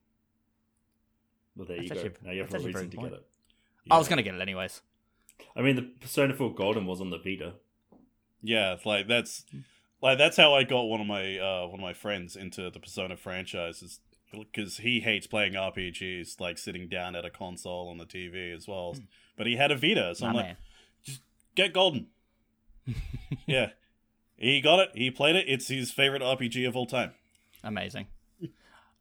there that's you actually, go. Now you have a no reason, reason to get it. Yeah. I was going to get it, anyways. I mean, the Persona Four Golden was on the Vita. Yeah, like that's like that's how I got one of my uh, one of my friends into the Persona franchise. because he hates playing RPGs, like sitting down at a console on the TV as well. Mm. But he had a Vita, so my I'm man. like get golden. yeah. He got it. He played it. It's his favorite RPG of all time. Amazing.